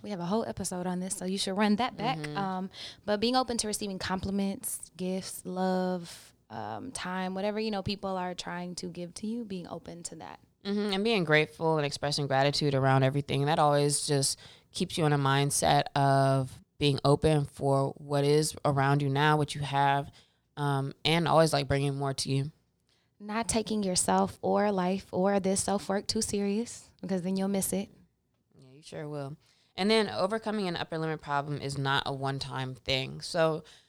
we have a whole episode on this so you should run that back mm-hmm. um but being open to receiving compliments gifts love um, time whatever you know people are trying to give to you being open to that Mm-hmm. and being grateful and expressing gratitude around everything that always just keeps you in a mindset of being open for what is around you now what you have um, and always like bringing more to you not taking yourself or life or this self-work too serious because then you'll miss it yeah you sure will and then overcoming an upper limit problem is not a one-time thing so